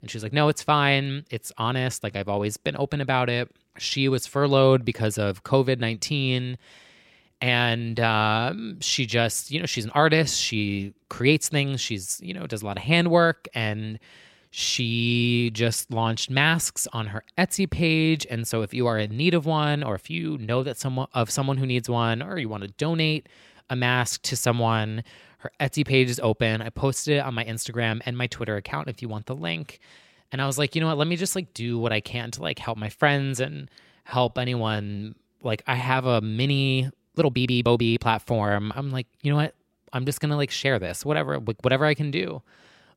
And she's like, no, it's fine. It's honest. Like I've always been open about it. She was furloughed because of COVID 19. And um, she just, you know, she's an artist. She creates things. She's, you know, does a lot of handwork. And, she just launched masks on her Etsy page and so if you are in need of one or if you know that someone of someone who needs one or you want to donate a mask to someone her Etsy page is open I posted it on my Instagram and my Twitter account if you want the link and I was like, you know what let me just like do what I can to like help my friends and help anyone like I have a mini little BB boby platform. I'm like, you know what I'm just gonna like share this whatever like, whatever I can do.